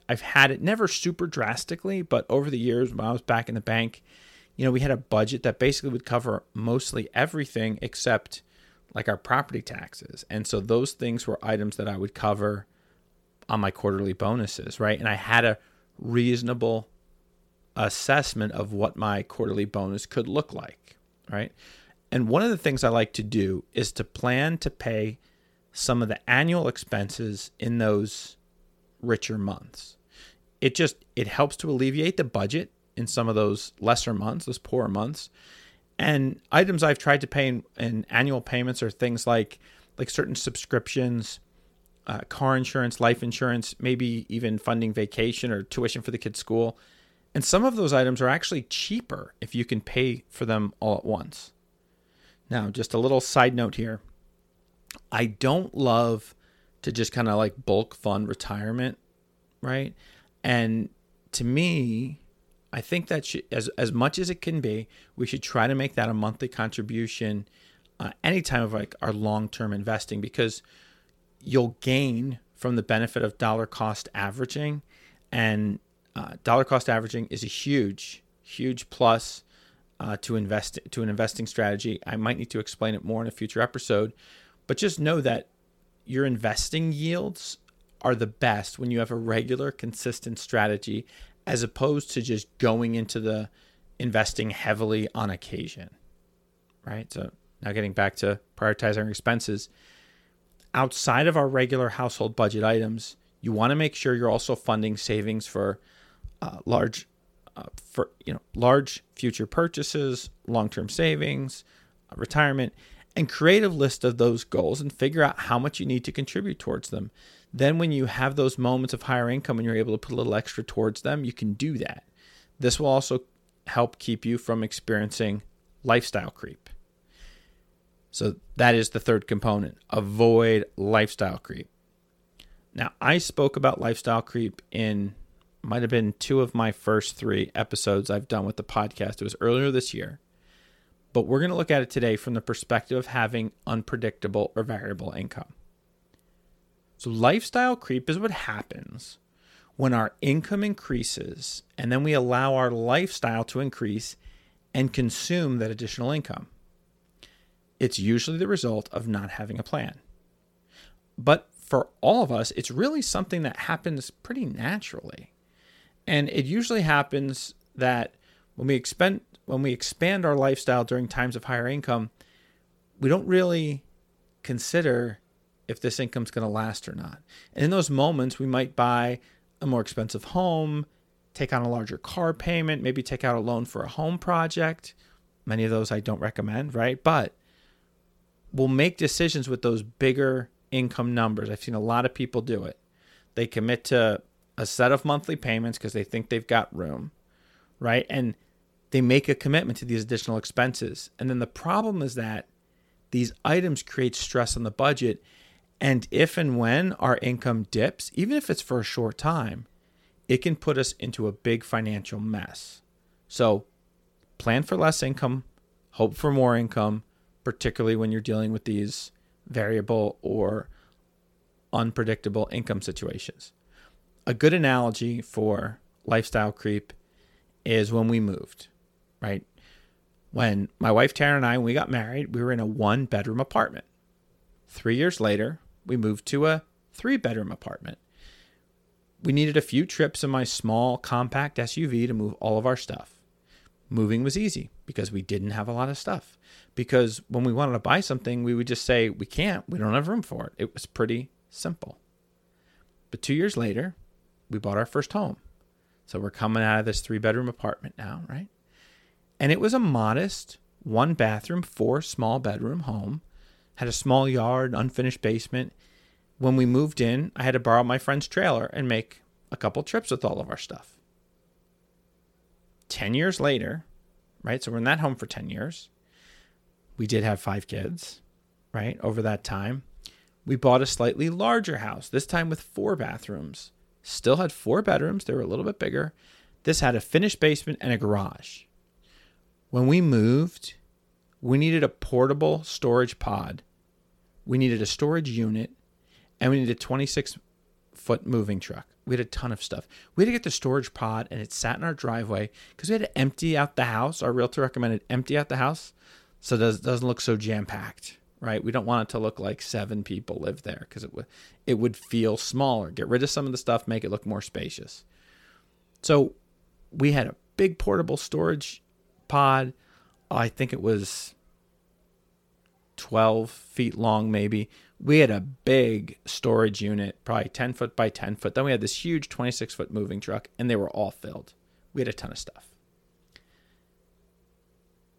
I've had it never super drastically, but over the years, when I was back in the bank, you know, we had a budget that basically would cover mostly everything except like our property taxes. And so those things were items that I would cover on my quarterly bonuses, right? And I had a reasonable assessment of what my quarterly bonus could look like, right? And one of the things I like to do is to plan to pay some of the annual expenses in those richer months. It just it helps to alleviate the budget in some of those lesser months, those poorer months. And items I've tried to pay in, in annual payments are things like, like certain subscriptions, uh, car insurance, life insurance, maybe even funding vacation or tuition for the kids' school. And some of those items are actually cheaper if you can pay for them all at once. Now, just a little side note here: I don't love to just kind of like bulk fund retirement, right? And to me i think that sh- as, as much as it can be we should try to make that a monthly contribution uh, any time of like our long term investing because you'll gain from the benefit of dollar cost averaging and uh, dollar cost averaging is a huge huge plus uh, to invest to an investing strategy i might need to explain it more in a future episode but just know that your investing yields are the best when you have a regular consistent strategy As opposed to just going into the investing heavily on occasion, right? So now getting back to prioritizing expenses. Outside of our regular household budget items, you want to make sure you're also funding savings for uh, large, uh, for you know large future purchases, long term savings, uh, retirement and create a list of those goals and figure out how much you need to contribute towards them. Then when you have those moments of higher income and you're able to put a little extra towards them, you can do that. This will also help keep you from experiencing lifestyle creep. So that is the third component, avoid lifestyle creep. Now, I spoke about lifestyle creep in might have been two of my first three episodes I've done with the podcast. It was earlier this year. But we're going to look at it today from the perspective of having unpredictable or variable income. So, lifestyle creep is what happens when our income increases and then we allow our lifestyle to increase and consume that additional income. It's usually the result of not having a plan. But for all of us, it's really something that happens pretty naturally. And it usually happens that when we expend. When we expand our lifestyle during times of higher income, we don't really consider if this income is going to last or not. And in those moments, we might buy a more expensive home, take on a larger car payment, maybe take out a loan for a home project. Many of those I don't recommend, right? But we'll make decisions with those bigger income numbers. I've seen a lot of people do it. They commit to a set of monthly payments because they think they've got room, right? And they make a commitment to these additional expenses. And then the problem is that these items create stress on the budget. And if and when our income dips, even if it's for a short time, it can put us into a big financial mess. So plan for less income, hope for more income, particularly when you're dealing with these variable or unpredictable income situations. A good analogy for lifestyle creep is when we moved right when my wife Tara and I when we got married we were in a one bedroom apartment 3 years later we moved to a three bedroom apartment we needed a few trips in my small compact suv to move all of our stuff moving was easy because we didn't have a lot of stuff because when we wanted to buy something we would just say we can't we don't have room for it it was pretty simple but 2 years later we bought our first home so we're coming out of this three bedroom apartment now right and it was a modest one bathroom, four small bedroom home, had a small yard, unfinished basement. When we moved in, I had to borrow my friend's trailer and make a couple trips with all of our stuff. 10 years later, right? So we're in that home for 10 years. We did have five kids, right? Over that time, we bought a slightly larger house, this time with four bathrooms, still had four bedrooms. They were a little bit bigger. This had a finished basement and a garage. When we moved, we needed a portable storage pod. We needed a storage unit, and we needed a twenty-six foot moving truck. We had a ton of stuff. We had to get the storage pod, and it sat in our driveway because we had to empty out the house. Our realtor recommended empty out the house so it doesn't look so jam-packed, right? We don't want it to look like seven people live there because it would it would feel smaller. Get rid of some of the stuff, make it look more spacious. So we had a big portable storage. Pod, I think it was twelve feet long. Maybe we had a big storage unit, probably ten foot by ten foot. Then we had this huge twenty-six foot moving truck, and they were all filled. We had a ton of stuff.